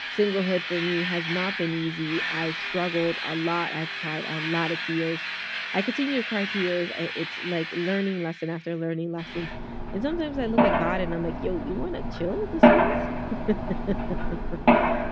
Singlehood for me has not been easy. I've struggled a lot. I've cried a lot of tears. I continue to cry tears. It's like learning lesson after learning lessons, and sometimes I look at God and I'm like, Yo, you want to chill this month?